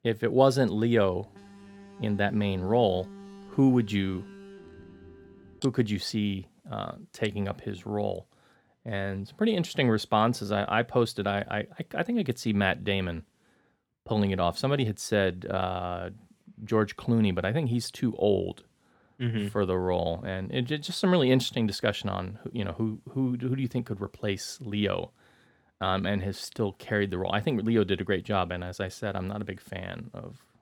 if it wasn't Leo in that main role, who would you who could you see uh, taking up his role? And some pretty interesting responses. I, I posted. I, I I think I could see Matt Damon pulling it off. Somebody had said uh, George Clooney, but I think he's too old mm-hmm. for the role. And it, it's just some really interesting discussion on who you know who who who do you think could replace Leo? Um, and has still carried the role. I think Leo did a great job. And as I said, I'm not a big fan of